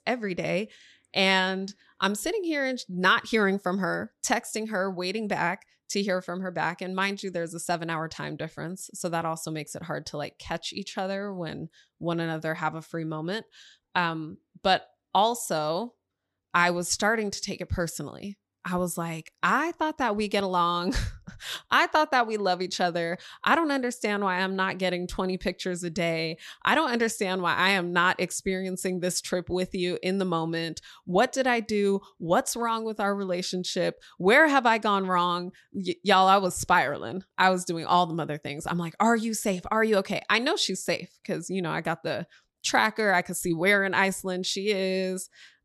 every day. And i'm sitting here and not hearing from her texting her waiting back to hear from her back and mind you there's a seven hour time difference so that also makes it hard to like catch each other when one another have a free moment um, but also i was starting to take it personally I was like, I thought that we get along. I thought that we love each other. I don't understand why I'm not getting 20 pictures a day. I don't understand why I am not experiencing this trip with you in the moment. What did I do? What's wrong with our relationship? Where have I gone wrong? Y- y'all, I was spiraling. I was doing all the mother things. I'm like, are you safe? Are you okay? I know she's safe cuz you know, I got the tracker. I could see where in Iceland she is.